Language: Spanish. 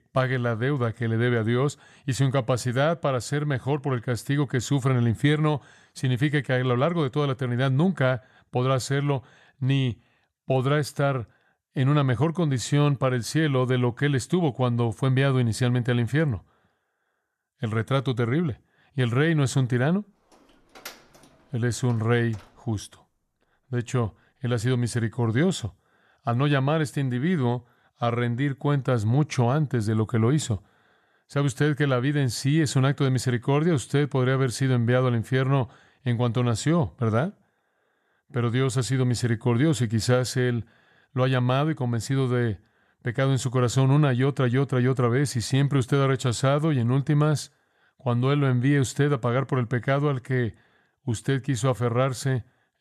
pague la deuda que le debe a Dios y su incapacidad para ser mejor por el castigo que sufre en el infierno significa que a lo largo de toda la eternidad nunca podrá hacerlo ni podrá estar en una mejor condición para el cielo de lo que él estuvo cuando fue enviado inicialmente al infierno. El retrato terrible. ¿Y el rey no es un tirano? Él es un rey justo. De hecho, él ha sido misericordioso. Al no llamar a este individuo a rendir cuentas mucho antes de lo que lo hizo. ¿Sabe usted que la vida en sí es un acto de misericordia? Usted podría haber sido enviado al infierno en cuanto nació, ¿verdad? Pero Dios ha sido misericordioso y quizás él lo ha llamado y convencido de pecado en su corazón una y otra y otra y otra vez y siempre usted ha rechazado y en últimas cuando él lo envíe a usted a pagar por el pecado al que usted quiso aferrarse